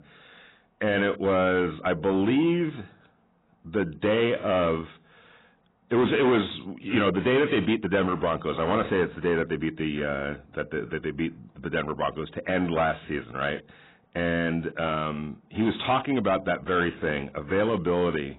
and it was I believe the day of it was it was you know the day that they beat the denver broncos i want to say it's the day that they beat the, uh, that, the that they beat the denver broncos to end last season right and um, he was talking about that very thing availability